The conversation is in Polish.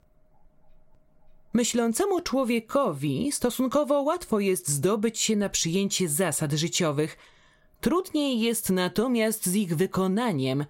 Myślącemu człowiekowi stosunkowo łatwo jest zdobyć się na przyjęcie zasad życiowych, trudniej jest natomiast z ich wykonaniem,